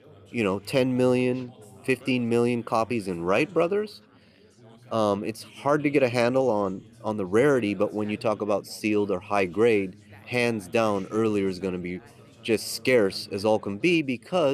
you know 10 million 15 million copies in right brothers um it's hard to get a handle on on the rarity but when you talk about sealed or high grade hands down earlier is gonna be just scarce as all can be